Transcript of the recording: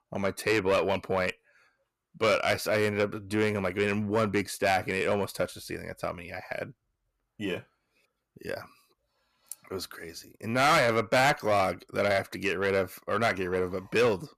on my table at one point, but I, I ended up doing them like in one big stack and it almost touched the ceiling. That's how many I had. Yeah. Yeah. It was crazy. And now I have a backlog that I have to get rid of, or not get rid of, but build